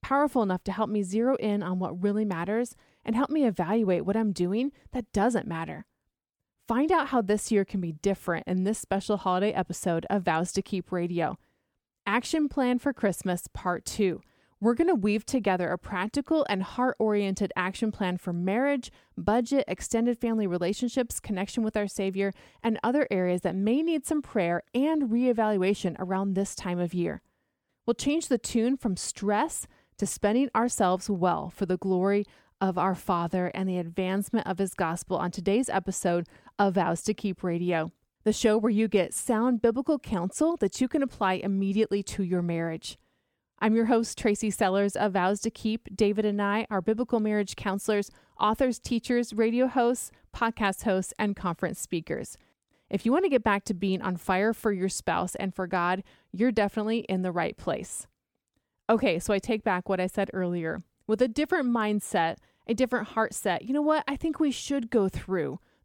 powerful enough to help me zero in on what really matters and help me evaluate what I'm doing that doesn't matter. Find out how this year can be different in this special holiday episode of Vows to Keep Radio. Action Plan for Christmas, part two. We're going to weave together a practical and heart-oriented action plan for marriage, budget, extended family relationships, connection with our Savior, and other areas that may need some prayer and reevaluation around this time of year. We'll change the tune from stress to spending ourselves well for the glory of our Father and the advancement of His gospel on today's episode of Vows to Keep Radio. The show where you get sound biblical counsel that you can apply immediately to your marriage. I'm your host, Tracy Sellers of Vows to Keep. David and I are biblical marriage counselors, authors, teachers, radio hosts, podcast hosts, and conference speakers. If you want to get back to being on fire for your spouse and for God, you're definitely in the right place. Okay, so I take back what I said earlier. With a different mindset, a different heart set, you know what? I think we should go through.